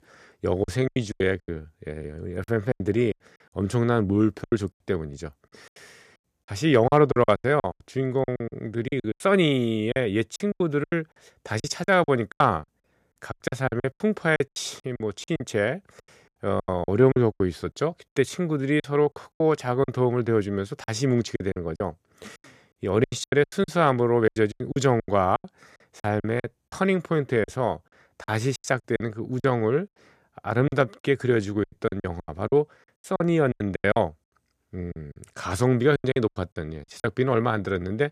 여고생 위주의 그, 예, FM 팬들이 엄청난 물표를 줬기 때문이죠. 다시 영화로 돌아가세요. 주인공들이 그, 써니의 옛 친구들을 다시 찾아가 보니까 각자 삶의 풍파에 치, 뭐, 치인 채, 어, 어려움을 겪고 있었죠. 그때 친구들이 서로 크고 작은 도움을 되어주면서 다시 뭉치게 되는 거죠. 이 어린 시절의 순수함으로 맺어진 우정과 삶의 터닝포인트에서 다시 시작되는 그 우정을 아름답게 그려지고 있던 영화 바로 써니 였는데요 음, 가성비가 굉장히 높았던 예. 제작비는 얼마 안 들었는데